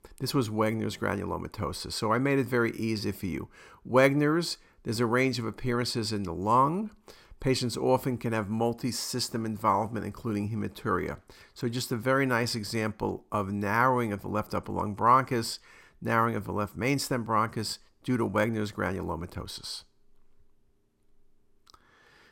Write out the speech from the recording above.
This was Wegner's granulomatosis. So I made it very easy for you. Wegner's, there's a range of appearances in the lung. Patients often can have multi system involvement, including hematuria. So, just a very nice example of narrowing of the left upper lung bronchus, narrowing of the left main stem bronchus due to Wegner's granulomatosis.